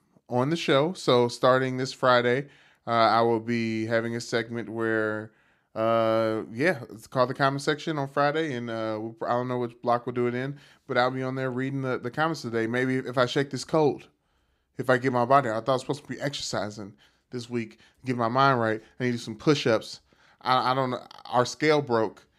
on the show. So, starting this Friday, uh, I will be having a segment where, uh, yeah, it's called the comment section on Friday. And uh, I don't know which block we'll do it in, but I'll be on there reading the, the comments today. Maybe if I shake this cold. If I get my body, I thought I was supposed to be exercising this week. Get my mind right. I need to do some push-ups. I, I don't know. Our scale broke,